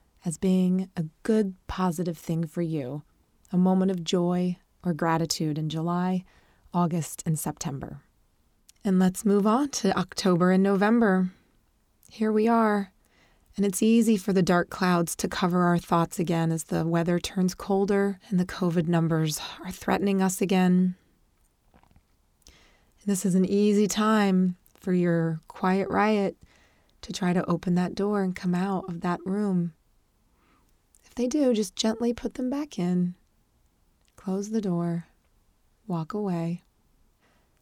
as being a good, positive thing for you a moment of joy or gratitude in July, August, and September. And let's move on to October and November. Here we are. And it's easy for the dark clouds to cover our thoughts again as the weather turns colder and the COVID numbers are threatening us again. And this is an easy time for your quiet riot to try to open that door and come out of that room. If they do, just gently put them back in, close the door, walk away.